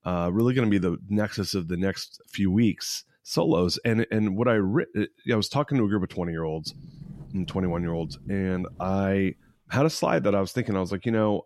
uh, really going to be the nexus of the next few weeks solos and and what i i was talking to a group of 20 year olds and 21 year olds and i had a slide that i was thinking i was like you know